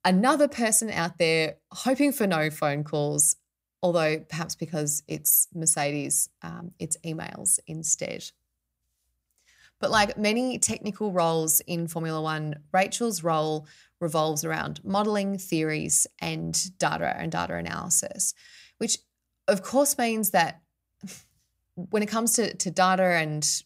another person out there hoping for no phone calls. Although perhaps because it's Mercedes, um, it's emails instead. But like many technical roles in Formula One, Rachel's role revolves around modelling theories and data and data analysis, which of course means that when it comes to, to data and